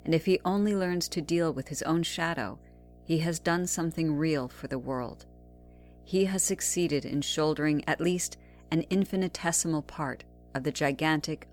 And if he only learns to deal with his own shadow, he has done something real for the world. He has succeeded in shouldering at least an infinitesimal part of the gigantic,